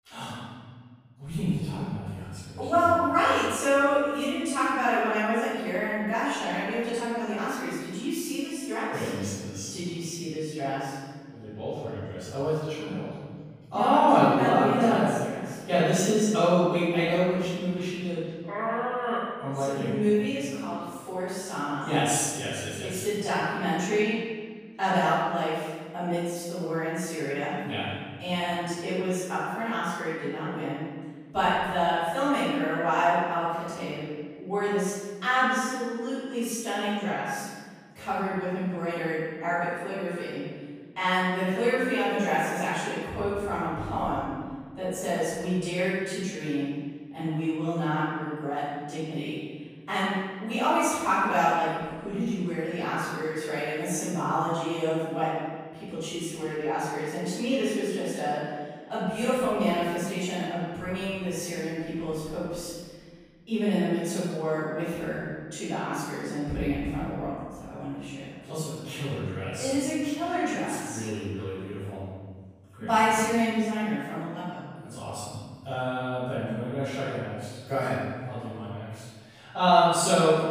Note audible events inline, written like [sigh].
[gasps] we didn't get to talk about the Oscars. Well, really. right. So you didn't talk about it when I wasn't here. And gosh darn it, we have to talk about the Oscars. Did you see this dress? Wait, let me see this. Did you see this dress? They're both wearing dress. Oh, as a child. No, oh, I'm I about love the that dress. Yeah, this is. Oh, wait. I know which movie she did. I'm blanking. So the movie is called For Sama. Yes, yes, yes, yes. yes. It's a documentary about life. Amidst the war in Syria. Yeah. And it was up for an Oscar. It did not win. But the filmmaker, Wad Al Khatib, wore this absolutely stunning dress covered with embroidered Arabic calligraphy. And the calligraphy on the dress is actually a quote from a poem that says, We dared to dream and we will not regret dignity. And we always talk about, like, who did you wear to the Oscars, right? And the symbology of what. People choose to wear to the Oscars, and to me, this was just a, a, beautiful manifestation of bringing the Syrian people's hopes, even in the midst of war, with her to the Oscars and putting it in front of the world. So I wanted to share that. It's also a killer dress. It is a killer dress. It's really, really beautiful. Great By line. a Syrian designer from Aleppo. That's awesome, uh, Ben. Do you want to go? Should I go next? Go ahead. I'll do mine next. Um, so